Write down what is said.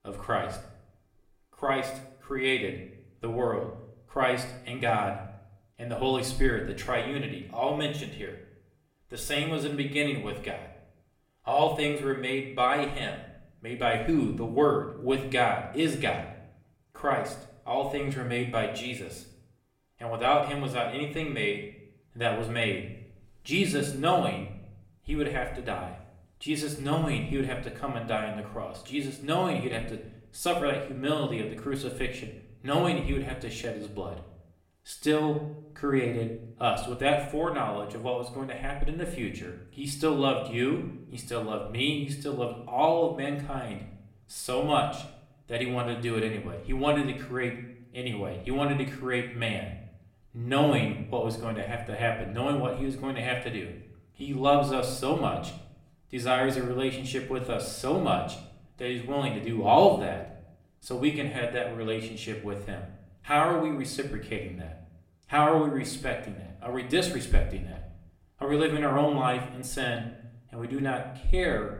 of Christ. Christ created the world. Christ and God and the Holy Spirit, the triunity, all mentioned here. The same was in the beginning with God. All things were made by Him. Made by who? The Word with God is God. Christ. All things were made by Jesus. And without Him was not anything made. That was made. Jesus, knowing he would have to die. Jesus, knowing he would have to come and die on the cross. Jesus, knowing he'd have to suffer that humility of the crucifixion, knowing he would have to shed his blood, still created us. With that foreknowledge of what was going to happen in the future, he still loved you. He still loved me. He still loved all of mankind so much that he wanted to do it anyway. He wanted to create anyway. He wanted to create man. Knowing what was going to have to happen, knowing what he was going to have to do. He loves us so much, desires a relationship with us so much that he's willing to do all of that so we can have that relationship with him. How are we reciprocating that? How are we respecting that? Are we disrespecting that? Are we living our own life in sin and we do not care